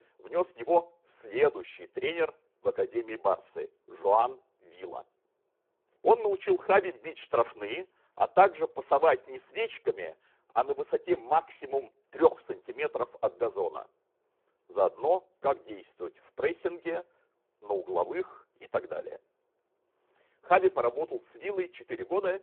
внес его следующий тренер в Академии Барсы – Жоан Вилла. Он научил Хави бить штрафные, а также пасовать не свечками, а на высоте максимум трех сантиметров от газона. Заодно, как действовать в прессинге, на угловых и так далее. Хави поработал с Виллой 4 года